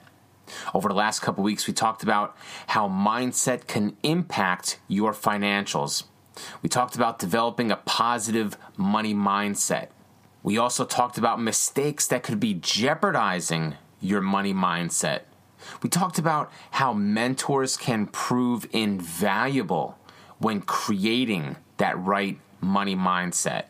Over the last couple of weeks we talked about how mindset can impact your financials. We talked about developing a positive money mindset. We also talked about mistakes that could be jeopardizing your money mindset. We talked about how mentors can prove invaluable. When creating that right money mindset.